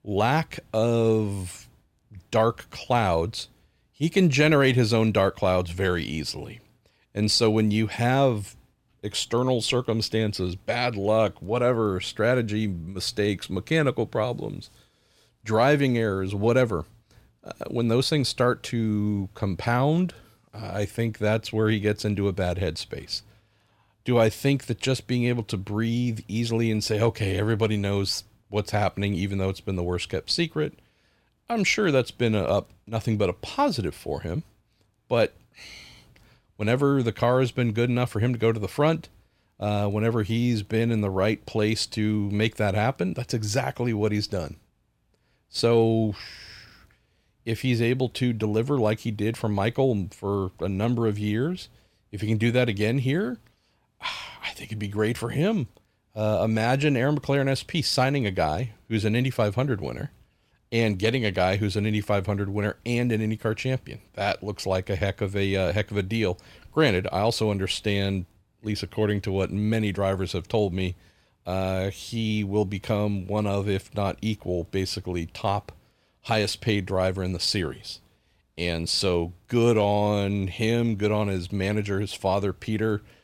lack of. Dark clouds, he can generate his own dark clouds very easily. And so when you have external circumstances, bad luck, whatever, strategy mistakes, mechanical problems, driving errors, whatever, uh, when those things start to compound, I think that's where he gets into a bad headspace. Do I think that just being able to breathe easily and say, okay, everybody knows what's happening, even though it's been the worst kept secret? I'm sure that's been a, a, nothing but a positive for him, but whenever the car has been good enough for him to go to the front, uh, whenever he's been in the right place to make that happen, that's exactly what he's done. So if he's able to deliver like he did for Michael for a number of years, if he can do that again here, I think it'd be great for him. Uh, imagine Aaron McLaren SP signing a guy who's an Indy 500 winner. And getting a guy who's an Indy 500 winner and an IndyCar champion—that looks like a heck of a, a heck of a deal. Granted, I also understand, at least according to what many drivers have told me, uh, he will become one of, if not equal, basically top, highest-paid driver in the series. And so, good on him. Good on his manager, his father Peter.